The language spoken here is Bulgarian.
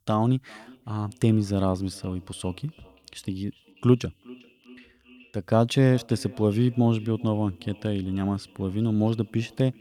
а, теми за размисъл и посоки. Ще ги включа. Така че ще се появи, може би, отново анкета или няма да се появи, но може да пишете